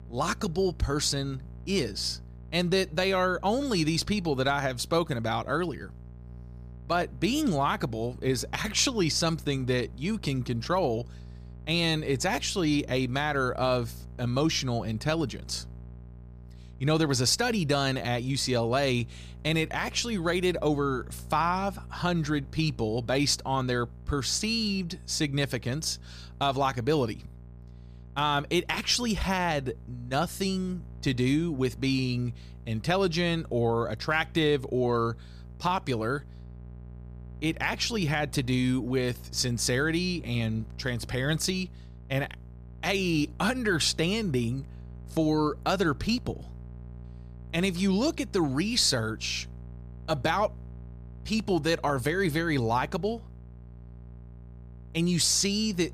lockable person is and that they are only these people that i have spoken about earlier but being lockable is actually something that you can control and it's actually a matter of emotional intelligence you know there was a study done at UCLA and it actually rated over 500 people based on their perceived significance of lockability um, it actually had nothing to do with being intelligent or attractive or popular it actually had to do with sincerity and transparency and a understanding for other people and if you look at the research about people that are very very likable and you see that